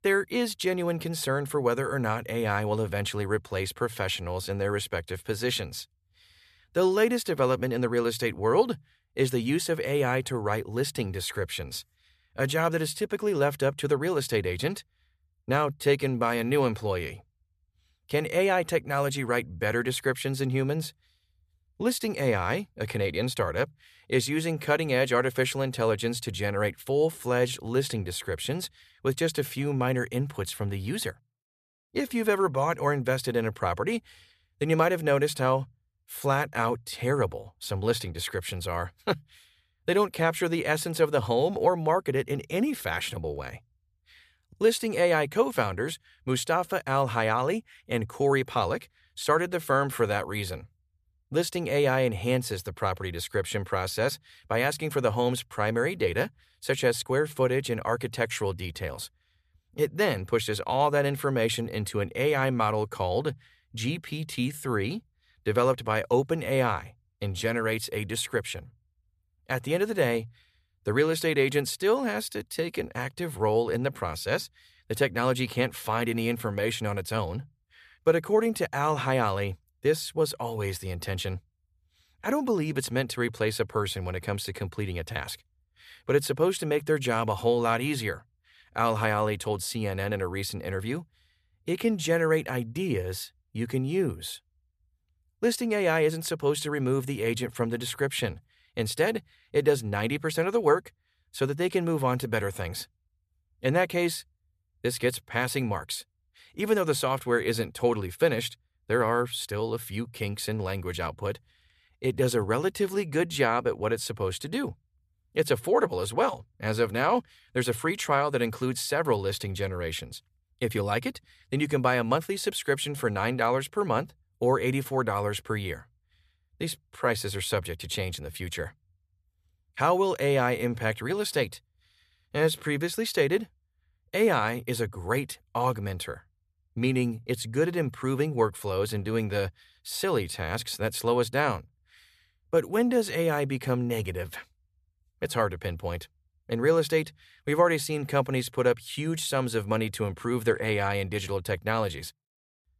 there is genuine concern for whether or not AI will eventually replace professionals in their respective positions. The latest development in the real estate world is the use of AI to write listing descriptions, a job that is typically left up to the real estate agent, now taken by a new employee. Can AI technology write better descriptions than humans? Listing AI, a Canadian startup, is using cutting-edge artificial intelligence to generate full-fledged listing descriptions with just a few minor inputs from the user. If you've ever bought or invested in a property, then you might have noticed how flat-out terrible some listing descriptions are. they don't capture the essence of the home or market it in any fashionable way. Listing AI co-founders Mustafa Al Hayali and Corey Pollack started the firm for that reason. Listing AI enhances the property description process by asking for the home's primary data, such as square footage and architectural details. It then pushes all that information into an AI model called GPT-3, developed by OpenAI, and generates a description. At the end of the day, the real estate agent still has to take an active role in the process. The technology can't find any information on its own. But according to Al Hayali, this was always the intention. I don't believe it's meant to replace a person when it comes to completing a task, but it's supposed to make their job a whole lot easier. Al Hayali told CNN in a recent interview. It can generate ideas you can use. Listing AI isn't supposed to remove the agent from the description. Instead, it does 90% of the work so that they can move on to better things. In that case, this gets passing marks. Even though the software isn't totally finished, there are still a few kinks in language output. It does a relatively good job at what it's supposed to do. It's affordable as well. As of now, there's a free trial that includes several listing generations. If you like it, then you can buy a monthly subscription for $9 per month or $84 per year. These prices are subject to change in the future. How will AI impact real estate? As previously stated, AI is a great augmenter. Meaning it's good at improving workflows and doing the silly tasks that slow us down. But when does AI become negative? It's hard to pinpoint. In real estate, we've already seen companies put up huge sums of money to improve their AI and digital technologies.